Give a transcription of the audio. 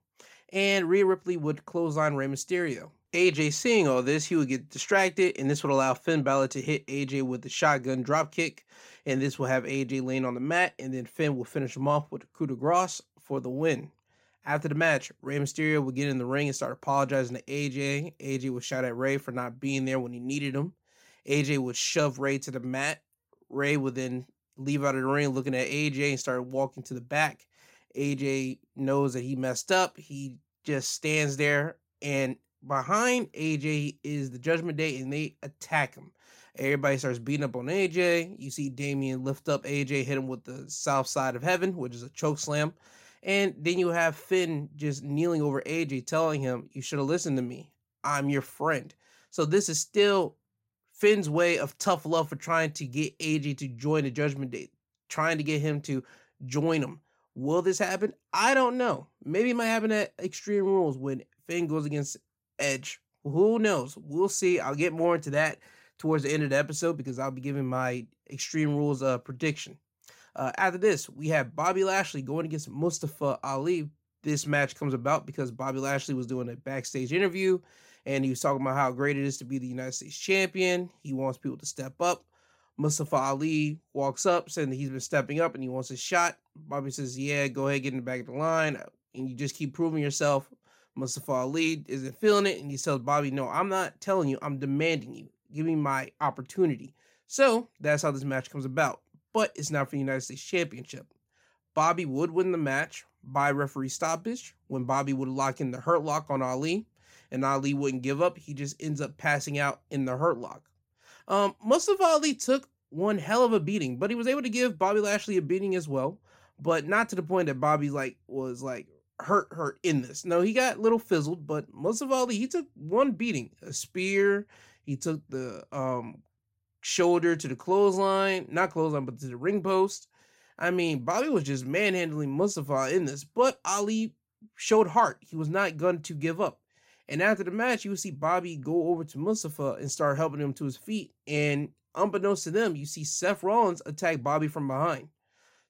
and Rhea Ripley would close clothesline Ray Mysterio. AJ seeing all this, he would get distracted, and this would allow Finn Balor to hit AJ with the shotgun dropkick And this will have AJ laying on the mat, and then Finn will finish him off with a coup de grace for the win. After the match, Ray Mysterio would get in the ring and start apologizing to AJ. AJ would shout at Ray for not being there when he needed him. AJ would shove Ray to the mat. Ray would then leave out of the ring looking at AJ and start walking to the back. AJ knows that he messed up. He just stands there and behind aj is the judgment day and they attack him everybody starts beating up on aj you see damien lift up aj hit him with the south side of heaven which is a choke slam and then you have finn just kneeling over aj telling him you should have listened to me i'm your friend so this is still finn's way of tough love for trying to get aj to join the judgment day trying to get him to join them will this happen i don't know maybe it might happen at extreme rules when finn goes against edge who knows we'll see i'll get more into that towards the end of the episode because i'll be giving my extreme rules a uh, prediction uh, after this we have bobby lashley going against mustafa ali this match comes about because bobby lashley was doing a backstage interview and he was talking about how great it is to be the united states champion he wants people to step up mustafa ali walks up saying that he's been stepping up and he wants a shot bobby says yeah go ahead get in the back of the line and you just keep proving yourself Mustafa Ali isn't feeling it, and he tells Bobby, "No, I'm not telling you. I'm demanding you give me my opportunity." So that's how this match comes about, but it's not for the United States Championship. Bobby would win the match by referee stoppage when Bobby would lock in the Hurt Lock on Ali, and Ali wouldn't give up. He just ends up passing out in the Hurt Lock. Um, Mustafa Ali took one hell of a beating, but he was able to give Bobby Lashley a beating as well, but not to the point that Bobby like was like hurt hurt in this no he got a little fizzled but most of he took one beating a spear he took the um shoulder to the clothesline not clothesline but to the ring post i mean bobby was just manhandling mustafa in this but ali showed heart he was not going to give up and after the match you would see bobby go over to mustafa and start helping him to his feet and unbeknownst to them you see seth rollins attack bobby from behind